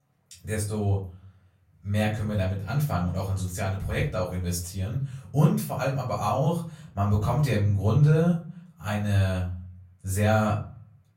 desto mehr können wir damit anfangen und auch in soziale Projekte auch investieren und vor allem aber auch man bekommt ja im Grunde eine sehr